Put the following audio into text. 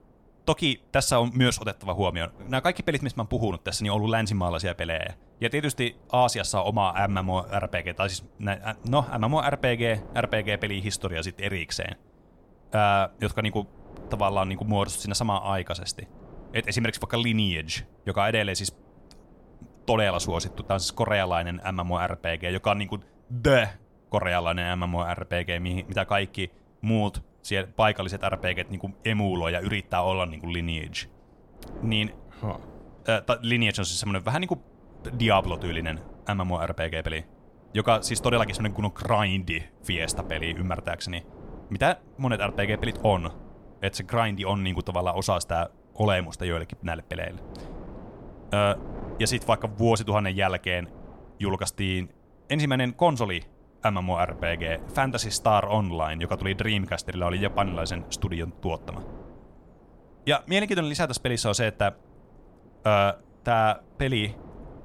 toki tässä on myös otettava huomioon. Nämä kaikki pelit, mistä mä oon puhunut tässä, niin on ollut länsimaalaisia pelejä. Ja tietysti Aasiassa on oma MMORPG, tai siis nää, no, MMORPG, RPG-pelihistoria sitten erikseen, äh, jotka niinku, tavallaan niinku, muodostu siinä samaan aikaisesti. Et esimerkiksi vaikka Lineage, joka on edelleen siis todella suosittu. Tämä on siis korealainen MMORPG, joka on niin kuin the korealainen MMORPG, mitä kaikki muut paikalliset RPG niin ja yrittää olla niin Lineage. Niin, huh. ää, ta, lineage on siis semmoinen vähän niin kuin Diablo-tyylinen MMORPG-peli, joka siis todellakin semmoinen kuin grindi fiesta peli ymmärtääkseni. Mitä monet RPG-pelit on? Että se grindi on niinku tavallaan osa sitä olemusta joillekin näille peleille. ja sitten vaikka vuosituhannen jälkeen julkaistiin ensimmäinen konsoli MMORPG, Fantasy Star Online, joka tuli Dreamcastilla, oli japanilaisen studion tuottama. Ja mielenkiintoinen lisä tässä pelissä on se, että äh, tämä peli,